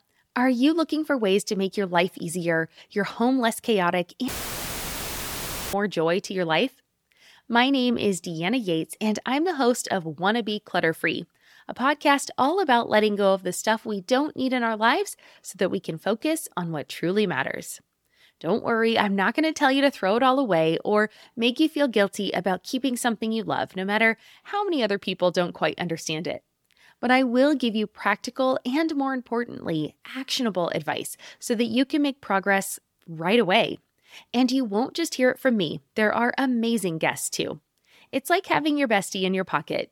Are you looking for ways to make your life easier, your home less chaotic, and more joy to your life? My name is Deanna Yates, and I'm the host of Wanna Be Clutter Free, a podcast all about letting go of the stuff we don't need in our lives so that we can focus on what truly matters. Don't worry, I'm not going to tell you to throw it all away or make you feel guilty about keeping something you love, no matter how many other people don't quite understand it. But I will give you practical and more importantly, actionable advice so that you can make progress right away. And you won't just hear it from me, there are amazing guests too. It's like having your bestie in your pocket